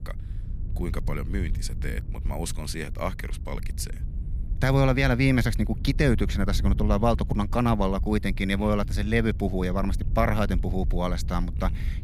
kuinka paljon myynti sä teet, mutta mä uskon siihen, että ahkerus palkitsee. Tämä voi olla vielä viimeiseksi niin kuin kiteytyksenä tässä, kun me tullaan valtakunnan kanavalla kuitenkin, niin voi olla, että se levy puhuu ja varmasti parhaiten puhuu puolestaan, mutta mm.